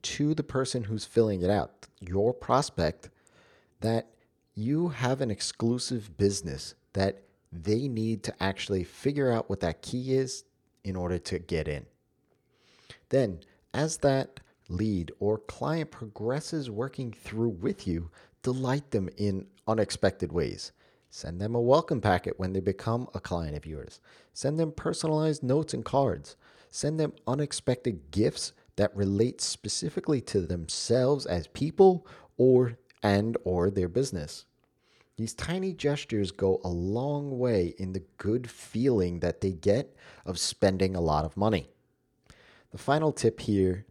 to the person who's filling it out, your prospect, that you have an exclusive business that they need to actually figure out what that key is in order to get in. Then, as that lead or client progresses working through with you, delight them in unexpected ways. Send them a welcome packet when they become a client of yours. Send them personalized notes and cards. Send them unexpected gifts that relate specifically to themselves as people or and or their business. These tiny gestures go a long way in the good feeling that they get of spending a lot of money. The final tip here